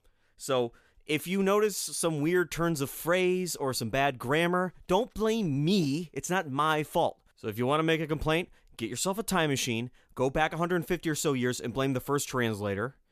So, if you notice some weird turns of phrase or some bad grammar, don't blame me. It's not my fault. So, if you want to make a complaint, get yourself a time machine, go back 150 or so years and blame the first translator.